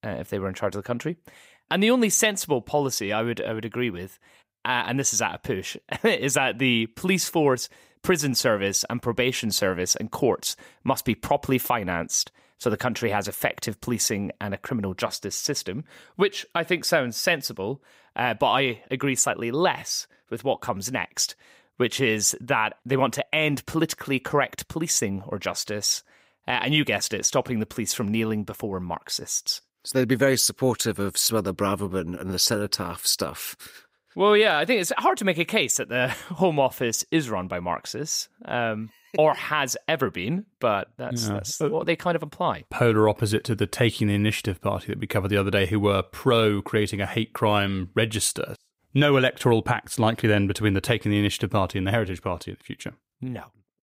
uh, if they were in charge of the country. And the only sensible policy I would I would agree with, uh, and this is at a push, is that the police force, prison service, and probation service and courts must be properly financed. So, the country has effective policing and a criminal justice system, which I think sounds sensible, uh, but I agree slightly less with what comes next, which is that they want to end politically correct policing or justice. Uh, and you guessed it stopping the police from kneeling before Marxists. So, they'd be very supportive of Smother Braverman and the Cenotaph stuff. Well, yeah, I think it's hard to make a case that the Home Office is run by Marxists um, or has ever been, but that's, yeah, that's but what they kind of apply. Polar opposite to the Taking the Initiative Party that we covered the other day, who were pro creating a hate crime register. No electoral pacts likely then between the Taking the Initiative Party and the Heritage Party in the future? No.